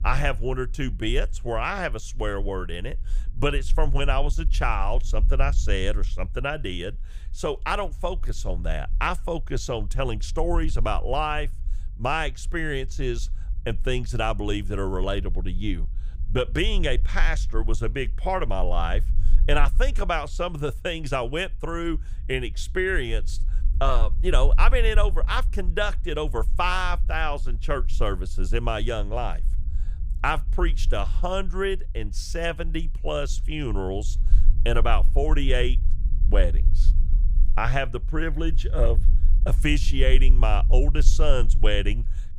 I have one or two bits where I have a swear word in it, but it's from when I was a child, something I said or something I did. So I don't focus on that. I focus on telling stories about life my experiences and things that i believe that are relatable to you but being a pastor was a big part of my life and i think about some of the things i went through and experienced uh, you know i've been in over i've conducted over 5000 church services in my young life i've preached a hundred and seventy plus funerals and about 48 weddings i have the privilege of officiating my oldest son's wedding